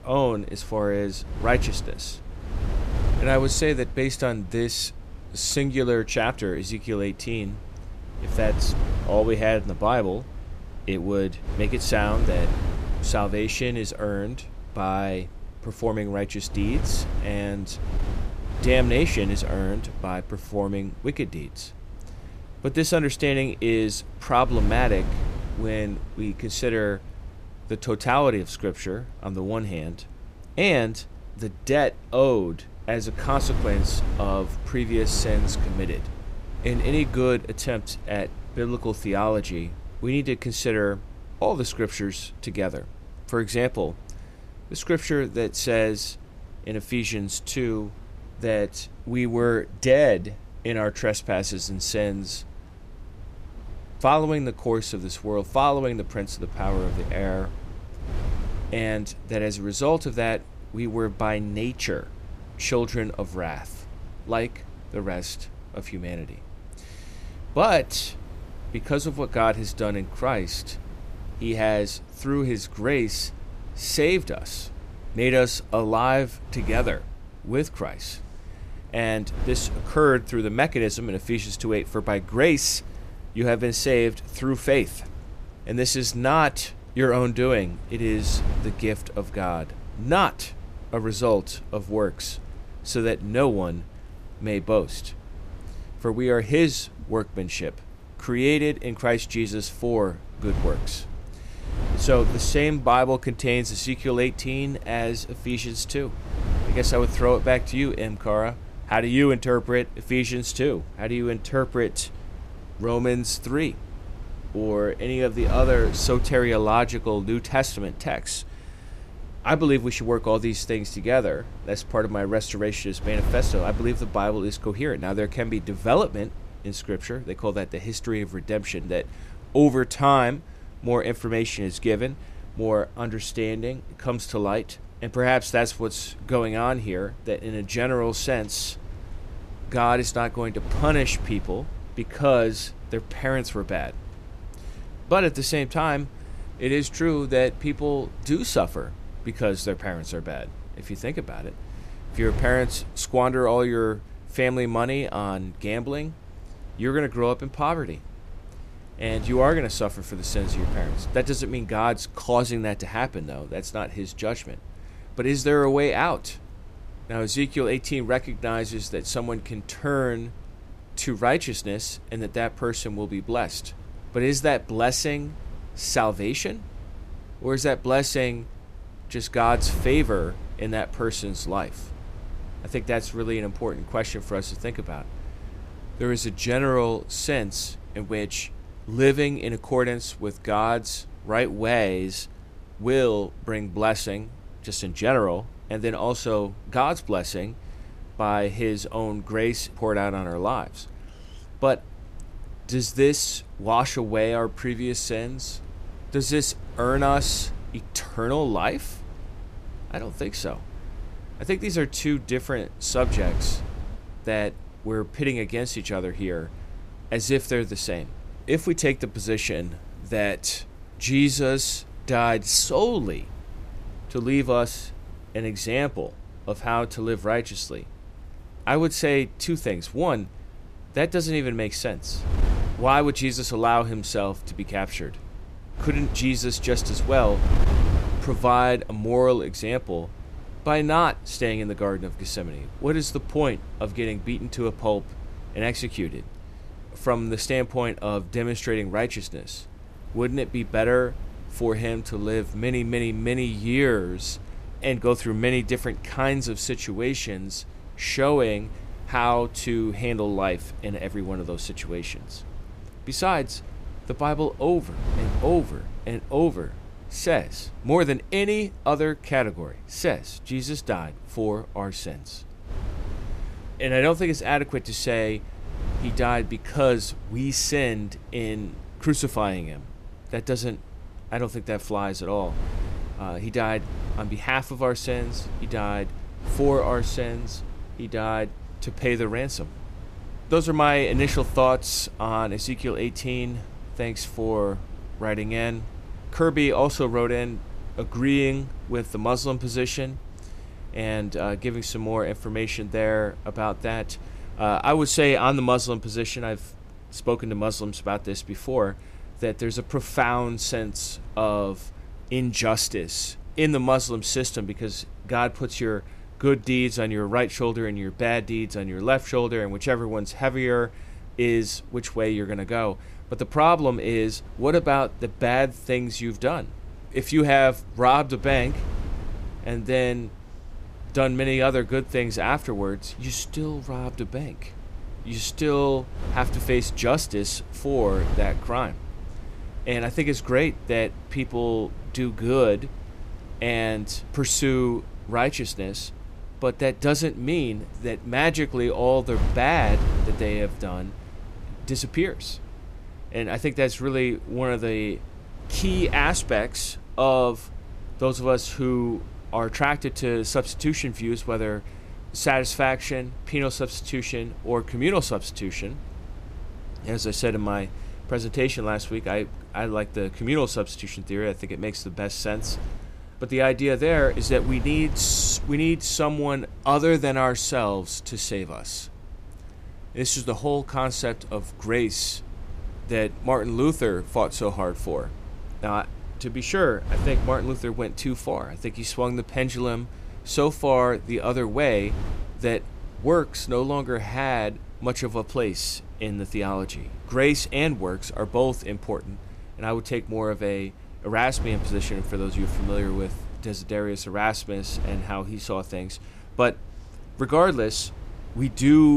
own as far as righteousness. And I would say that based on this singular chapter, Ezekiel 18, if that's all we had in the Bible, it would make it sound that salvation is earned by performing righteous deeds and Damnation is earned by performing wicked deeds. But this understanding is problematic when we consider the totality of Scripture on the one hand, and the debt owed as a consequence of previous sins committed. In any good attempt at biblical theology, we need to consider all the Scriptures together. For example, the Scripture that says in Ephesians 2, that we were dead in our trespasses and sins, following the course of this world, following the prince of the power of the air, and that as a result of that, we were by nature children of wrath, like the rest of humanity. But because of what God has done in Christ, He has, through His grace, saved us, made us alive together with Christ. And this occurred through the mechanism in Ephesians 2 8, for by grace you have been saved through faith. And this is not your own doing, it is the gift of God, not a result of works, so that no one may boast. For we are his workmanship, created in Christ Jesus for good works. And so the same Bible contains Ezekiel 18 as Ephesians 2. I guess I would throw it back to you, M. Kara. How do you interpret Ephesians 2? How do you interpret Romans 3 or any of the other soteriological New Testament texts? I believe we should work all these things together. That's part of my restorationist manifesto. I believe the Bible is coherent. Now, there can be development in Scripture. They call that the history of redemption, that over time, more information is given, more understanding comes to light. And perhaps that's what's going on here that in a general sense, God is not going to punish people because their parents were bad. But at the same time, it is true that people do suffer because their parents are bad, if you think about it. If your parents squander all your family money on gambling, you're going to grow up in poverty and you are going to suffer for the sins of your parents. That doesn't mean God's causing that to happen, though. That's not His judgment. But is there a way out? Now, Ezekiel 18 recognizes that someone can turn to righteousness and that that person will be blessed. But is that blessing salvation? Or is that blessing just God's favor in that person's life? I think that's really an important question for us to think about. There is a general sense in which living in accordance with God's right ways will bring blessing. Just in general, and then also God's blessing by his own grace poured out on our lives. But does this wash away our previous sins? Does this earn us eternal life? I don't think so. I think these are two different subjects that we're pitting against each other here as if they're the same. If we take the position that Jesus died solely. To leave us an example of how to live righteously. I would say two things. One, that doesn't even make sense. Why would Jesus allow himself to be captured? Couldn't Jesus just as well provide a moral example by not staying in the Garden of Gethsemane? What is the point of getting beaten to a pulp and executed from the standpoint of demonstrating righteousness? Wouldn't it be better? for him to live many many many years and go through many different kinds of situations showing how to handle life in every one of those situations besides the bible over and over and over says more than any other category says Jesus died for our sins and i don't think it's adequate to say he died because we sinned in crucifying him that doesn't I don't think that flies at all. Uh, he died on behalf of our sins. He died for our sins. He died to pay the ransom. Those are my initial thoughts on Ezekiel 18. Thanks for writing in. Kirby also wrote in agreeing with the Muslim position and uh, giving some more information there about that. Uh, I would say, on the Muslim position, I've spoken to Muslims about this before. That there's a profound sense of injustice in the Muslim system because God puts your good deeds on your right shoulder and your bad deeds on your left shoulder, and whichever one's heavier is which way you're gonna go. But the problem is what about the bad things you've done? If you have robbed a bank and then done many other good things afterwards, you still robbed a bank. You still have to face justice for that crime and i think it's great that people do good and pursue righteousness but that doesn't mean that magically all the bad that they have done disappears and i think that's really one of the key aspects of those of us who are attracted to substitution views whether satisfaction penal substitution or communal substitution as I said in my presentation last week, I, I like the communal substitution theory. I think it makes the best sense. But the idea there is that we need we need someone other than ourselves to save us. This is the whole concept of grace that Martin Luther fought so hard for. Now, to be sure, I think Martin Luther went too far. I think he swung the pendulum so far the other way that works no longer had much of a place in the theology grace and works are both important and i would take more of a erasmian position for those of you familiar with desiderius erasmus and how he saw things but regardless we do